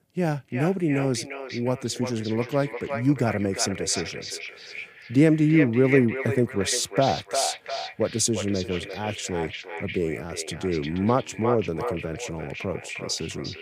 yeah, nobody knows what this future is going to look like, but you got to make some decisions. DMDU really I think respects what decision makers actually are being asked to do much more than the conventional approach to decision